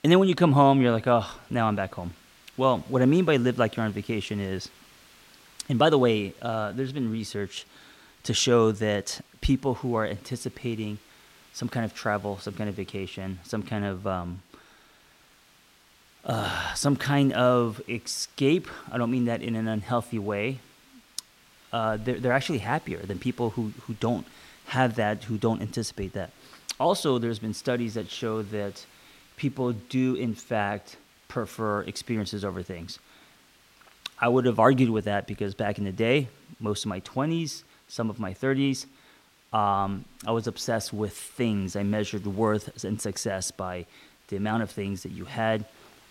And then when you come home, you're like, Oh, now I'm back home. Well, what I mean by live like you're on vacation is, and by the way, uh, there's been research to show that people who are anticipating some kind of travel, some kind of vacation, some kind of um, uh, some kind of escape. I don't mean that in an unhealthy way, uh, they're, they're actually happier than people who who don't have that, who don't anticipate that also there's been studies that show that people do in fact prefer experiences over things i would have argued with that because back in the day most of my 20s some of my 30s um, i was obsessed with things i measured worth and success by the amount of things that you had